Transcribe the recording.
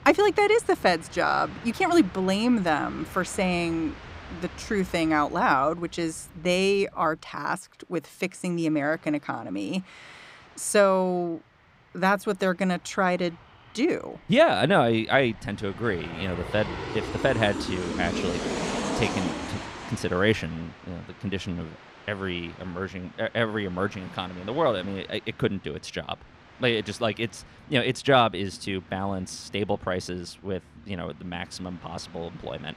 i feel like that is the fed's job you can't really blame them for saying the true thing out loud, which is they are tasked with fixing the American economy. So that's what they're going to try to do. Yeah, no, I know. I tend to agree. You know, the Fed, if the Fed had to actually take into consideration you know, the condition of every emerging, every emerging economy in the world, I mean, it, it couldn't do its job. Like it just like its you know its job is to balance stable prices with you know the maximum possible employment